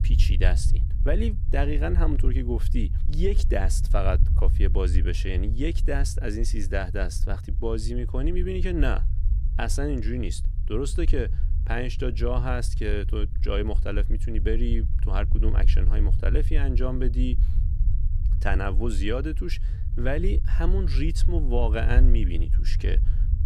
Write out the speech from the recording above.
پیچیده است این ولی دقیقا همونطور که گفتی یک دست فقط کافی بازی بشه یعنی یک دست از این سیزده دست وقتی بازی میکنی میبینی که نه اصلا اینجوری نیست درسته که پنج تا جا هست که تو جای مختلف میتونی بری تو هر کدوم اکشن های مختلفی انجام بدی تنوع زیاده توش ولی همون ریتم رو واقعا میبینی توش